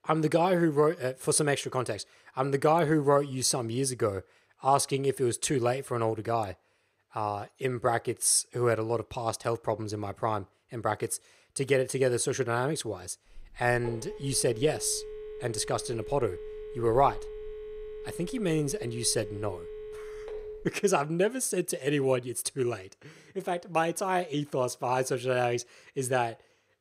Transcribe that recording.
I'm the guy who wrote uh, for some extra context. I'm the guy who wrote you some years ago, asking if it was too late for an older guy, uh, in brackets, who had a lot of past health problems in my prime, in brackets, to get it together, social dynamics wise. And you said yes, and discussed it in a potto. You were right. I think he means and you said no." because I've never said to anyone it's too late in fact my entire ethos behind social dynamics is that